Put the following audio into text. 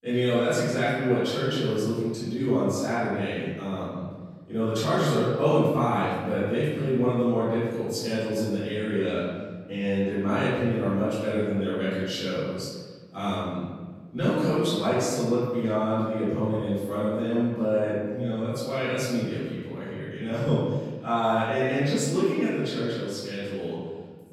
And, you know, that's exactly what Churchill is looking to do on Saturday. Um, you know the Chargers are 0 and five, but they've played one of the more difficult schedules in the area, and in my opinion, are much better than their record shows. Um, no coach likes to look beyond the opponent in front of them, but you know that's why us media people are here. You know, uh, and, and just looking at the Churchill schedule,